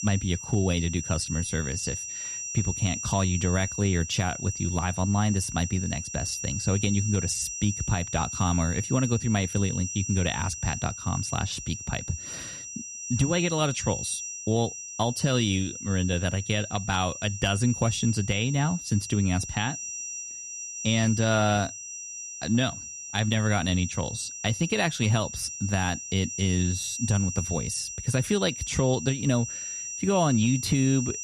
might be a cool way to do customer service. If people can't call you directly or chat with you live online, this might be the next best thing. So again, you can go to speakpipe.com or if you want to go through my affiliate link, you can go to askpat.com slash speakpipe. Do I get a lot of trolls? Well, I'll tell you, Mirinda, that I get about a dozen questions a day now since doing ask Pat. And, uh, no i've never gotten any trolls i think it actually helps that it is done with the voice because i feel like troll you know if you go on youtube